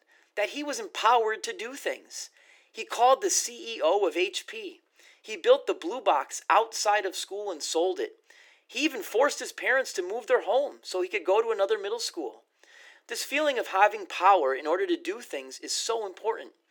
that he was empowered to do things. He called the CEO of HP. He built the blue box outside of school and sold it. He even forced his parents to move their home so he could go to another middle school. This feeling of having power in order to do things is so important.